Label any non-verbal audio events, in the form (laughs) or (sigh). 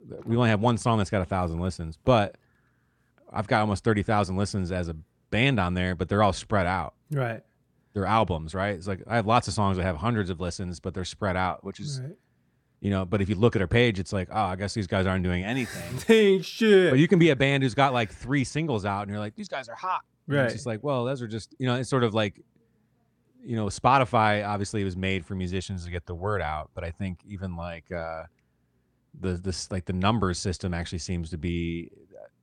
we only have one song that's got a thousand listens, but I've got almost thirty thousand listens as a band on there, but they're all spread out. Right? They're albums, right? It's like I have lots of songs that have hundreds of listens, but they're spread out, which is. Right you know but if you look at her page it's like oh i guess these guys aren't doing anything But (laughs) you can be a band who's got like three singles out and you're like these guys are hot and right it's just like well those are just you know it's sort of like you know spotify obviously it was made for musicians to get the word out but i think even like uh the this like the numbers system actually seems to be